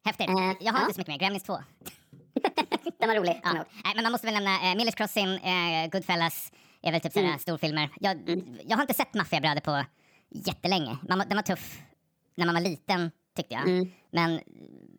Häftigt. Uh, jag har ja. inte så mycket mer. Gremlins 2. den var rolig. Ja. Men man måste väl nämna eh, millers Crossing, eh, Goodfellas, är väl typ mm. storfilmer. Jag, mm. jag har inte sett Maffiabröder på jättelänge. Den var tuff när man var liten, tyckte jag. Mm. Men,